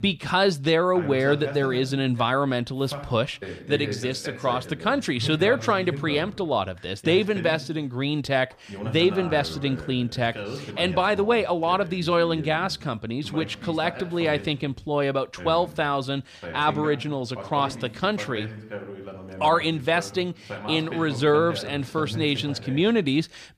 because they're aware that there is an environmentalist push that exists across the country. So they're trying to preempt a lot of this. They've invested in green tech, they've invested in clean tech. And by the way, a lot of these oil and gas companies, which collectively I think employ about 12,000 Aboriginals across the country. Are investing in reserves and First Nations communities